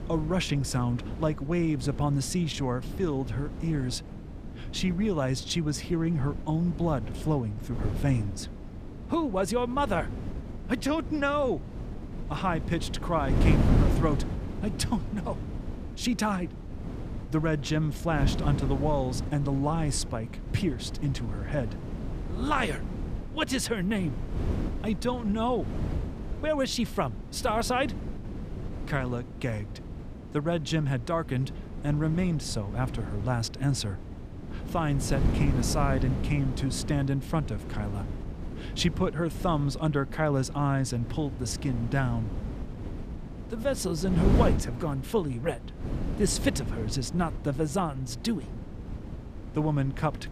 A rushing sound, like waves upon the seashore, filled her ears. She realized she was hearing her own blood flowing through her veins. Who was your mother? I don't know! A high-pitched cry came from her throat. I don't know. She died. The red gem flashed onto the walls, and the lie spike pierced into her head. Liar! What is her name? I don't know. Where was she from? Starside. Kyla gagged. The red gem had darkened and remained so after her last answer. Thine set Kane aside and came to stand in front of Kyla. She put her thumbs under Kyla's eyes and pulled the skin down. The vessels in her whites have gone fully red. This fit of hers is not the Vazan's doing. The woman cupped